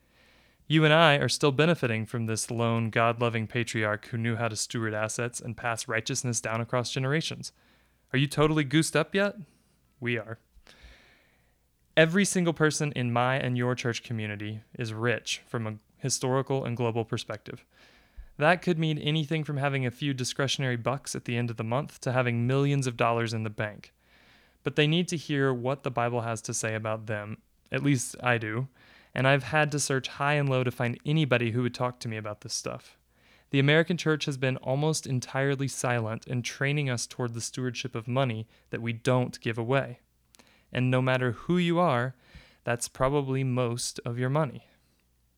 You and I are still benefiting from this lone, God loving patriarch who knew how to steward assets and pass righteousness down across generations. Are you totally goosed up yet? We are. Every single person in my and your church community is rich from a historical and global perspective. That could mean anything from having a few discretionary bucks at the end of the month to having millions of dollars in the bank. But they need to hear what the Bible has to say about them. At least I do. And I've had to search high and low to find anybody who would talk to me about this stuff. The American church has been almost entirely silent in training us toward the stewardship of money that we don't give away. And no matter who you are, that's probably most of your money.